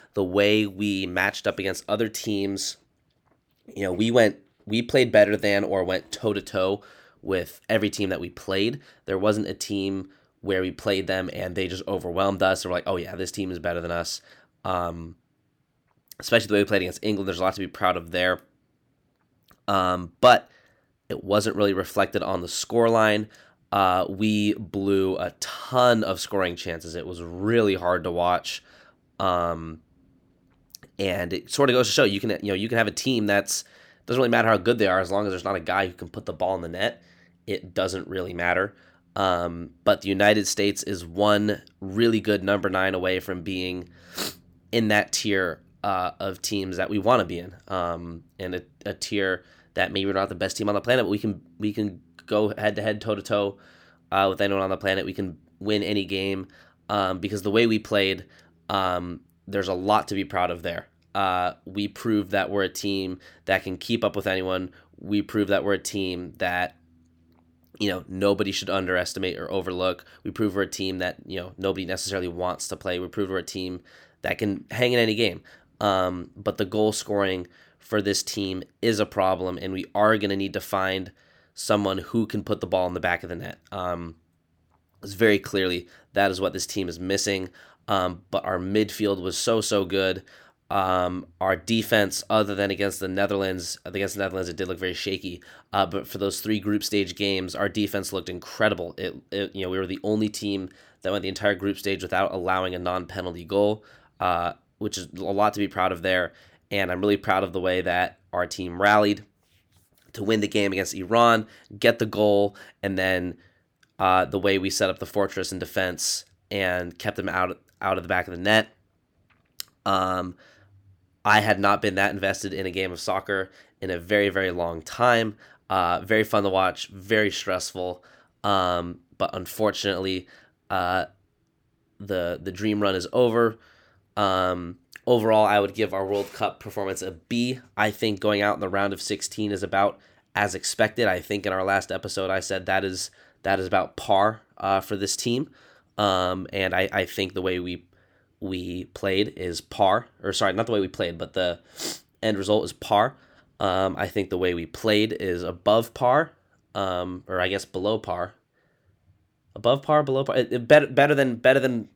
the way we matched up against other teams, you know, we went, we played better than, or went toe to toe with every team that we played. There wasn't a team where we played them and they just overwhelmed us. They were like, oh yeah, this team is better than us. Um, especially the way we played against England, there's a lot to be proud of there. Um, but it wasn't really reflected on the score line uh we blew a ton of scoring chances it was really hard to watch um and it sort of goes to show you can you know you can have a team that's doesn't really matter how good they are as long as there's not a guy who can put the ball in the net it doesn't really matter um but the united states is one really good number nine away from being in that tier uh of teams that we want to be in um and a, a tier that maybe we're not the best team on the planet but we can we can Go head to head, toe to toe, uh, with anyone on the planet. We can win any game um, because the way we played, um, there's a lot to be proud of. There, uh, we proved that we're a team that can keep up with anyone. We proved that we're a team that, you know, nobody should underestimate or overlook. We proved we're a team that, you know, nobody necessarily wants to play. We proved we're a team that can hang in any game. Um, but the goal scoring for this team is a problem, and we are gonna need to find someone who can put the ball in the back of the net. Um, it's very clearly that is what this team is missing. Um, but our midfield was so, so good. Um, our defense, other than against the Netherlands, against the Netherlands, it did look very shaky. Uh, but for those three group stage games, our defense looked incredible. It, it You know, we were the only team that went the entire group stage without allowing a non-penalty goal, uh, which is a lot to be proud of there. And I'm really proud of the way that our team rallied. To win the game against Iran, get the goal, and then uh, the way we set up the fortress and defense and kept them out out of the back of the net. Um, I had not been that invested in a game of soccer in a very, very long time. Uh, very fun to watch, very stressful. Um, but unfortunately, uh, the the dream run is over. Um overall i would give our world cup performance a b i think going out in the round of 16 is about as expected i think in our last episode i said that is that is about par uh, for this team um, and I, I think the way we we played is par or sorry not the way we played but the end result is par um, i think the way we played is above par um, or i guess below par above par below par it, it better, better than better than